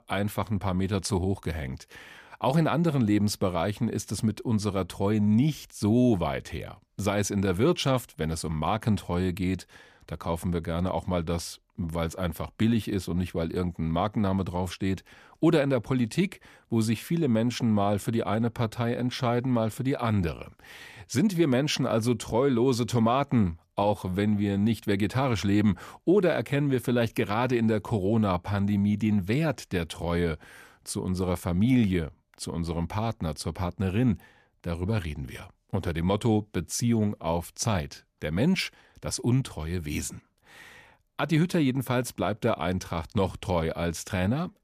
einfach ein paar meter zu hoch gehängt auch in anderen lebensbereichen ist es mit unserer treue nicht so weit her sei es in der wirtschaft wenn es um markentreue geht da kaufen wir gerne auch mal das weil es einfach billig ist und nicht weil irgendein Markenname draufsteht, oder in der Politik, wo sich viele Menschen mal für die eine Partei entscheiden, mal für die andere. Sind wir Menschen also treulose Tomaten, auch wenn wir nicht vegetarisch leben, oder erkennen wir vielleicht gerade in der Corona-Pandemie den Wert der Treue zu unserer Familie, zu unserem Partner, zur Partnerin? Darüber reden wir. Unter dem Motto Beziehung auf Zeit. Der Mensch, das untreue Wesen. Adi Hütter jedenfalls bleibt der Eintracht noch treu als Trainer,